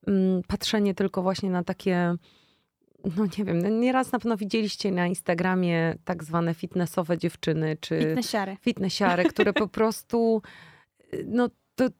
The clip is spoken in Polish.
mm, patrzenie tylko właśnie na takie, no nie wiem, no nieraz na pewno widzieliście na Instagramie tak zwane fitnessowe dziewczyny, czy fitnessiary, fitnessiary które po prostu, no. To,